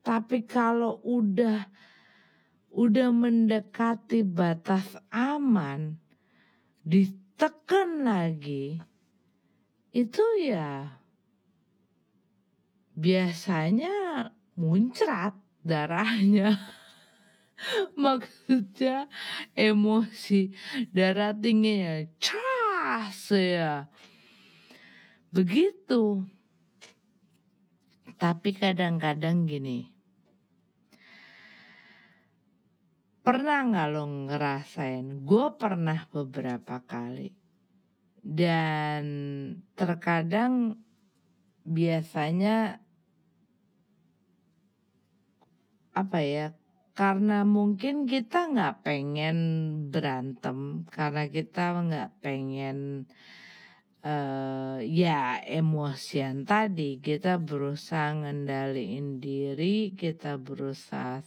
Tapi kalau udah udah mendekati batas aman diteken lagi itu ya biasanya muncrat darahnya. Maksudnya emosi darah tingginya, "Cih, saya." Begitu. Tapi kadang-kadang gini Pernah gak lo ngerasain? Gue pernah beberapa kali Dan terkadang biasanya Apa ya Karena mungkin kita nggak pengen berantem Karena kita nggak pengen uh, Ya emosian tadi Kita berusaha ngendaliin diri Kita berusaha